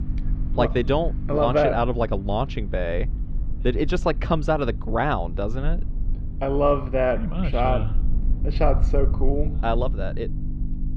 like they don't I launch it out of like a launching bay that it, it just like comes out of the ground doesn't it i love that much, shot yeah. that shot's so cool i love that it